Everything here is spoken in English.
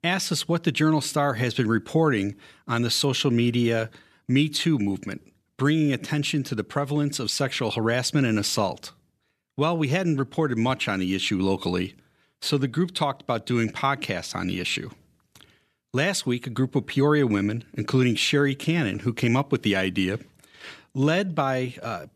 asked us what the Journal Star has been reporting on the social media Me Too movement, bringing attention to the prevalence of sexual harassment and assault. Well, we hadn't reported much on the issue locally, so the group talked about doing podcasts on the issue. Last week, a group of Peoria women, including Sherry Cannon, who came up with the idea, led by, uh,